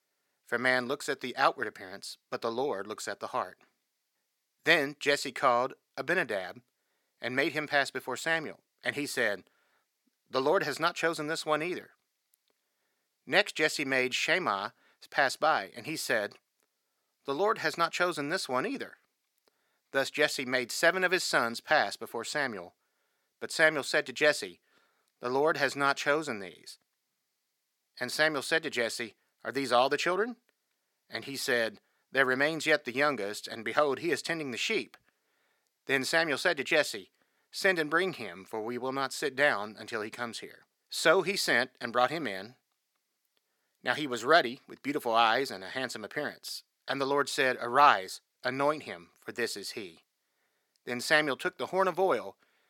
For man looks at the outward appearance, but the Lord looks at the heart. Then Jesse called Abinadab and made him pass before Samuel, and he said, The Lord has not chosen this one either. Next Jesse made Shema pass by, and he said, The Lord has not chosen this one either. Thus Jesse made seven of his sons pass before Samuel. But Samuel said to Jesse, The Lord has not chosen these. And Samuel said to Jesse, Are these all the children? And he said, There remains yet the youngest, and behold, he is tending the sheep. Then Samuel said to Jesse, Send and bring him, for we will not sit down until he comes here. So he sent and brought him in. Now he was ruddy, with beautiful eyes and a handsome appearance. And the Lord said, Arise, anoint him, for this is he. Then Samuel took the horn of oil